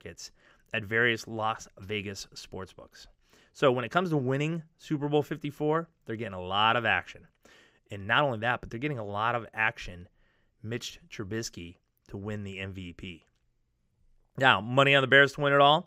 at various Las Vegas sportsbooks. So when it comes to winning Super Bowl 54, they're getting a lot of action, and not only that, but they're getting a lot of action. Mitch Trubisky to win the MVP. Now, money on the Bears to win at all,